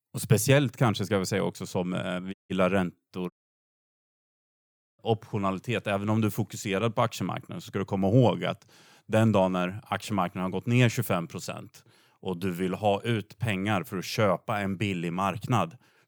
Och Speciellt kanske, ska vi säga, också som eh, vi gillar räntor optionalitet. Även om du är fokuserad på aktiemarknaden så ska du komma ihåg att den dagen när aktiemarknaden har gått ner 25 procent och du vill ha ut pengar för att köpa en billig marknad,